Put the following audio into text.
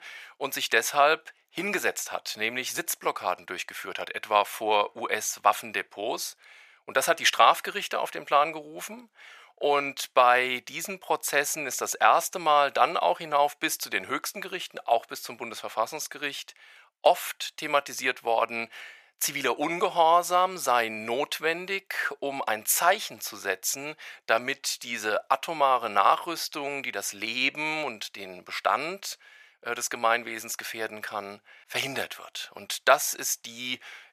und sich deshalb hingesetzt hat, nämlich Sitzblockaden durchgeführt hat, etwa vor US-Waffendepots. Und das hat die Strafgerichte auf den Plan gerufen. Und bei diesen Prozessen ist das erste Mal dann auch hinauf bis zu den höchsten Gerichten, auch bis zum Bundesverfassungsgericht, oft thematisiert worden, ziviler Ungehorsam sei notwendig, um ein Zeichen zu setzen, damit diese atomare Nachrüstung, die das Leben und den Bestand des Gemeinwesens gefährden kann, verhindert wird. Und das ist die